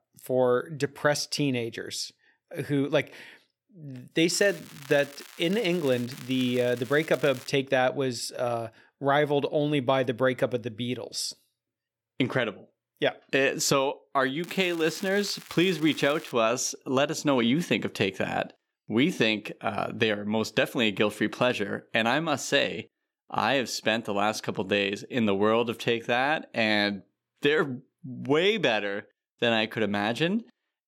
for depressed teenagers who, like, they said that in England, the uh, the breakup of Take That was uh, rivaled only by the breakup of the Beatles. Incredible, yeah. Uh, so, our UK listeners, please reach out to us. Let us know what you think of Take That. We think uh, they are most definitely a guilt-free pleasure, and I must say, I have spent the last couple of days in the world of Take That, and they're way better than I could imagine.